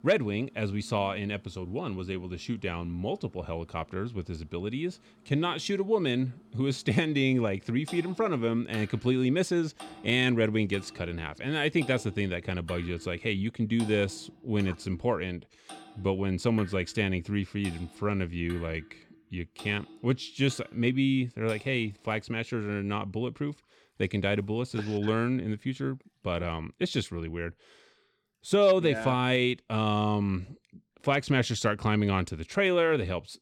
redwing as we saw in episode 1 was able to shoot down multiple helicopters with his abilities cannot shoot a woman who is standing like 3 feet in front of him and completely misses and redwing gets cut in half and i think that's the thing that kind of bugs you it's like hey you can do this when it's important but when someone's like standing 3 feet in front of you like you can't which just maybe they're like hey flag smashers are not bulletproof they can die to bullets as we'll learn in the future but um it's just really weird so they yeah. fight um, flag smashers start climbing onto the trailer they help